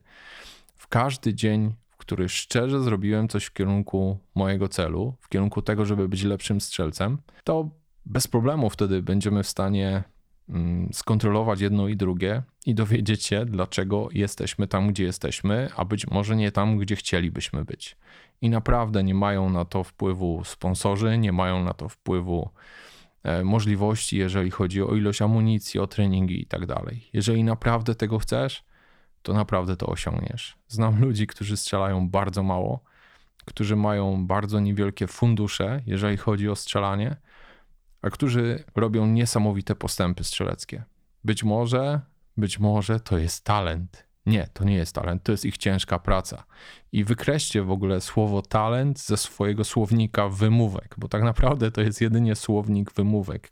W każdy dzień, w który szczerze zrobiłem coś w kierunku mojego celu, w kierunku tego, żeby być lepszym strzelcem, to bez problemu wtedy będziemy w stanie mm, skontrolować jedno i drugie i dowiedzieć się, dlaczego jesteśmy tam, gdzie jesteśmy, a być może nie tam, gdzie chcielibyśmy być. I naprawdę nie mają na to wpływu sponsorzy, nie mają na to wpływu. Możliwości, jeżeli chodzi o ilość amunicji, o treningi i tak dalej. Jeżeli naprawdę tego chcesz, to naprawdę to osiągniesz. Znam ludzi, którzy strzelają bardzo mało, którzy mają bardzo niewielkie fundusze, jeżeli chodzi o strzelanie, a którzy robią niesamowite postępy strzeleckie. Być może, być może to jest talent. Nie, to nie jest talent, to jest ich ciężka praca. I wykreście w ogóle słowo talent ze swojego słownika wymówek, bo tak naprawdę to jest jedynie słownik wymówek.